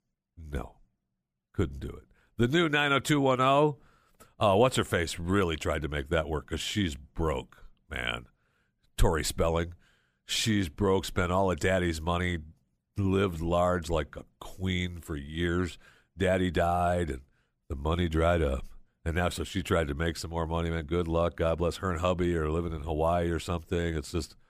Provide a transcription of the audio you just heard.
no, couldn't do it. The new nine hundred two one zero, what's her face, really tried to make that work because she's broke, man. Tory Spelling, she's broke, spent all of Daddy's money, lived large like a queen for years. Daddy died and the money dried up, and now so she tried to make some more money. Man, good luck, God bless her and hubby are living in Hawaii or something. It's just